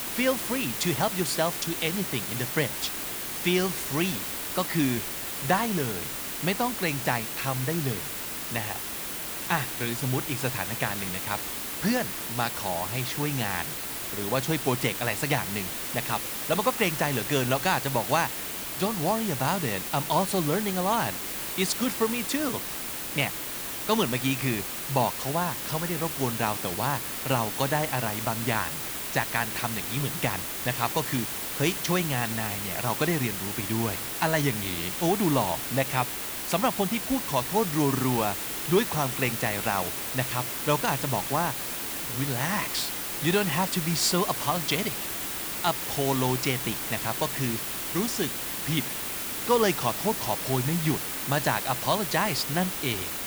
feel free to help yourself to anything in the fridge feel free ก็คือได้เลยไม่ต้องเกรงใจทำได้เลยนะฮะอ่ะหรือสมมติอีกสถานการณ์หนึ่งนะครับเพื่อนมาขอให้ช่วยงานหรือว่าช่วยโปรเจกต์อะไรสักอย่างหนึ่งนะครับแล้วมันก็เกรงใจเหลือเกินแล้วก็อาจะบอกว่า don't worry about it I'm also learning a lot it's good for me too เนี่ยก็เหมือนเมื่อกี้คือบอกเขาว่าเขาไม่ได้รบกวนเราแต่ว่าเราก็ได้อะไรบางอย่างจากการทําอย่างนี้เหมือนกันนะครับก็คือเฮ้ยช่วยงานนายเนี่ยเราก็ได้เรียนรู้ไปด้วยอะไรอย่างนี้โอ้ดูหลอนะครับสำหรับคนที่พูดขอโทษรัวๆด้วยความเกรงใจเรานะครับเราก็อาจจะบอกว่า relax you don't have to be so apologetic apologetic นะครับก็คือรู้สึกผิดก็เลยขอโทษขอโพยไม่หยุดมาจาก apologize นั่นเอง